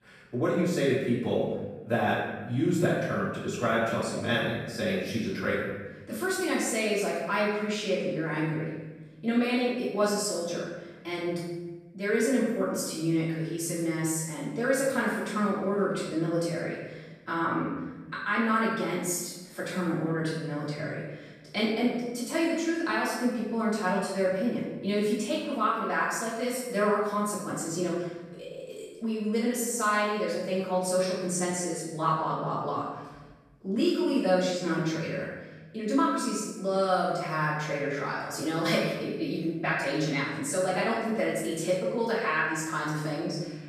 but what do you say to people that use that term to describe chelsea manning saying she's a traitor the first thing I say is like I appreciate that you're angry, you know Manning. It was a soldier, and there is an importance to unit cohesiveness, and there is a kind of fraternal order to the military. Um, I'm not against fraternal order to the military, and and to tell you the truth, I also think people are entitled to their opinion. You know, if you take provocative acts like this, there are consequences. You know, we, we live in a society. There's a thing called social consensus. Blah blah blah blah. Legally, though, she's not a traitor you know democracies love to have traitor trials you know like you can back to ancient athens so like i don't think that it's atypical to have these kinds of things